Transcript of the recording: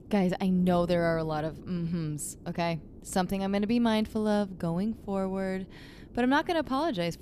Guys, I know there are a lot of mm hmms, okay? Something I'm gonna be mindful of going forward, but I'm not gonna apologize